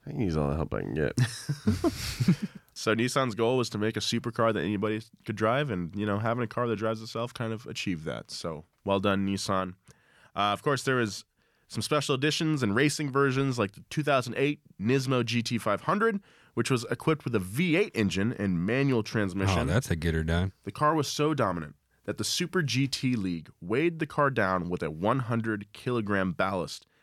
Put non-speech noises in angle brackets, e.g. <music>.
I he's all the help I can get. <laughs> <laughs> so Nissan's goal was to make a supercar that anybody could drive, and you know, having a car that drives itself kind of achieved that. So well done, Nissan. Uh, of course, there is. Some special editions and racing versions like the 2008 Nismo GT500, which was equipped with a V8 engine and manual transmission. Oh, that's a getter die. The car was so dominant that the Super GT League weighed the car down with a 100 kilogram ballast,